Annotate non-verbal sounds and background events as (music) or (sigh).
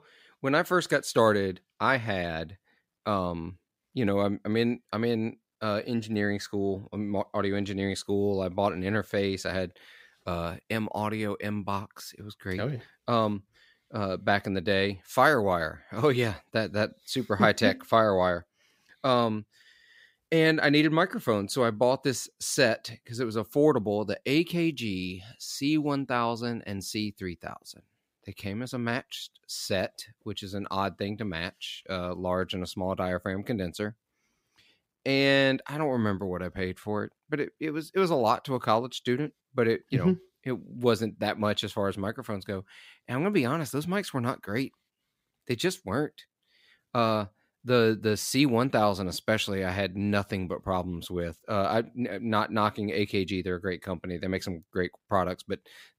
when I first got started, I had, um, you know, I'm I'm in I'm in uh, engineering school, audio engineering school. I bought an interface. I had, uh, M Audio M Box. It was great. Oh, yeah. Um, uh, back in the day, FireWire. Oh yeah, that that super high tech (laughs) FireWire. Um and I needed microphones. So I bought this set cause it was affordable. The AKG C 1000 and C 3000. They came as a matched set, which is an odd thing to match a uh, large and a small diaphragm condenser. And I don't remember what I paid for it, but it, it was, it was a lot to a college student, but it, you mm-hmm. know, it wasn't that much as far as microphones go. And I'm going to be honest, those mics were not great. They just weren't, uh, the, the C1000, especially, I had nothing but problems with. Uh, I, not knocking AKG, they're a great company. They make some great products, but